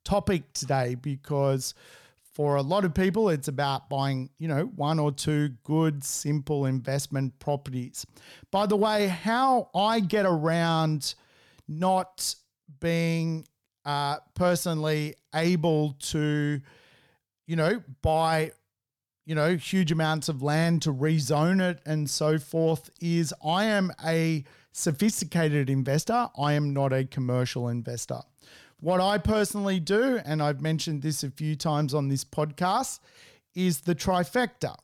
topic today because, for a lot of people, it's about buying you know one or two good simple investment properties. By the way, how I get around not being uh, personally able to, you know, buy, you know, huge amounts of land to rezone it and so forth is I am a. Sophisticated investor. I am not a commercial investor. What I personally do, and I've mentioned this a few times on this podcast, is the trifecta.